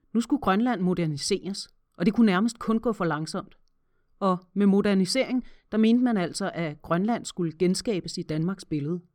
Nu skulle Grønland moderniseres, og det kunne nærmest kun gå for langsomt. Og med modernisering, der mente man altså, at Grønland skulle genskabes i Danmarks billede.